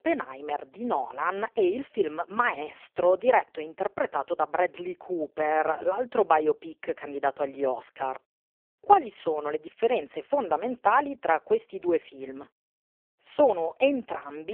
di Nolan e il film Maestro diretto e interpretato da Bradley Cooper, l'altro biopic candidato agli Oscar. Quali sono le differenze fondamentali tra questi due film? Sono